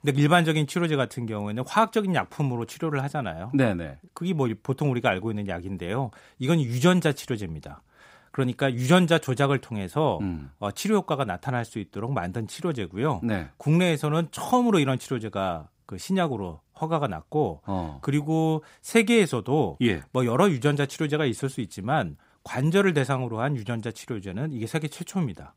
네. 예. 일반적인 치료제 같은 경우에는 화학적인 약품으로 치료를 하잖아요. 네, 네. 그게 뭐 보통 우리가 알고 있는 약인데요. 이건 유전자 치료제입니다. 그러니까 유전자 조작을 통해서 음. 어, 치료 효과가 나타날 수 있도록 만든 치료제고요. 네. 국내에서는 처음으로 이런 치료제가 그 신약으로 허가가 났고, 어. 그리고 세계에서도 예. 뭐 여러 유전자 치료제가 있을 수 있지만 관절을 대상으로 한 유전자 치료제는 이게 세계 최초입니다.